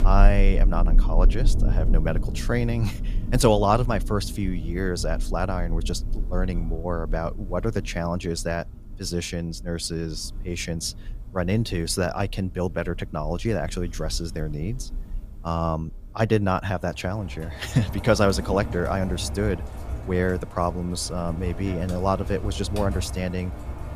I am not an oncologist, I have no medical training. And so, a lot of my first few years at Flatiron was just learning more about what are the challenges that physicians, nurses, patients, run into so that I can build better technology that actually addresses their needs um, I did not have that challenge here because I was a collector I understood where the problems uh, may be and a lot of it was just more understanding